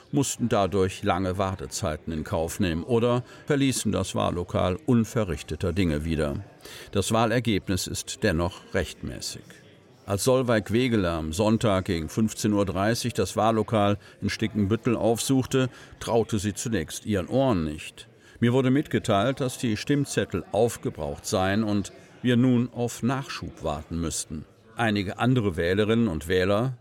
mussten dadurch lange Wartezeiten in Kauf nehmen oder verließen das Wahllokal unverrichteter Dinge wieder. Das Wahlergebnis ist dennoch rechtmäßig. Als Solveig Wegele am Sonntag gegen 15.30 Uhr das Wahllokal in Stickenbüttel aufsuchte, traute sie zunächst ihren Ohren nicht. Mir wurde mitgeteilt, dass die Stimmzettel aufgebraucht seien und wir nun auf Nachschub warten müssten. Einige andere Wählerinnen und Wähler